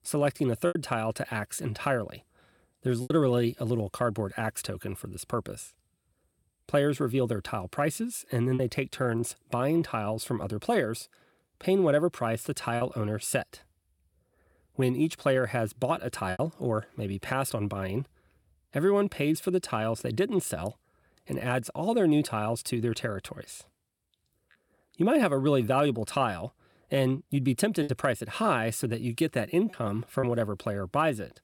selecting a third tile to axe entirely. There's literally a little cardboard axe token for this purpose. Players reveal their tile prices and then they take turns buying tiles from other players, paying whatever price the tile owner set. When each player has bought a tile, or maybe passed on buying, everyone pays for the tiles they didn't sell and adds all their new tiles to their territories. You might have a really valuable tile, and you'd be tempted to price it high so that you get that income from whatever player buys it.